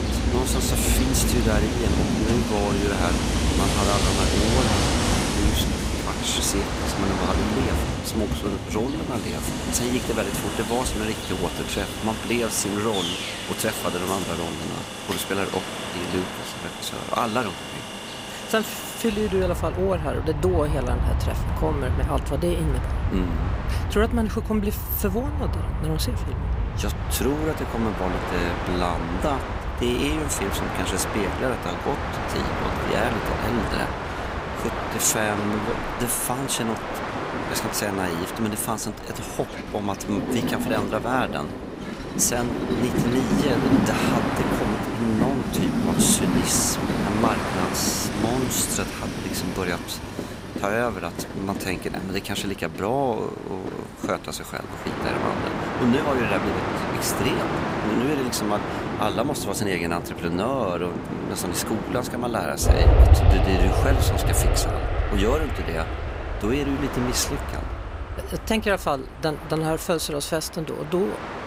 Någonstans så finns det ju där i en och nu var det ju det här man hade alla de här åren, det är ju som ett kvarts sekel som man ändå hade levt, som också rollerna levt. Sen gick det väldigt fort, det var som en riktig återträff. Man blev sin roll och träffade de andra rollerna, skådespelare och i Lukas som regissör. och Alla runt omkring. Sen fyller du i alla fall år här och det är då hela den här träffen kommer med allt vad det innebär. Mm. Tror du att människor kommer bli förvånade när de ser filmen? Jag tror att det kommer vara lite blandat. Det är ju en film som kanske speglar att det har gått tid och att vi är lite äldre. 75, det fanns ju något, jag ska inte säga naivt, men det fanns ett hopp om att vi kan förändra världen. Sen 99, det hade kommit in någon typ av cynism, en marknadsmonstret hade liksom börjat ta över att man tänker nej men det är kanske lika bra att sköta sig själv och skita i de andra. Och nu har ju det där blivit extremt. Nu, nu är det liksom att alla måste vara sin egen entreprenör och nästan i skolan ska man lära sig att det, det är du själv som ska fixa allt. Och gör du inte det, då är du lite misslyckad. Jag, jag tänker i alla fall den, den här födelsedagsfesten då, då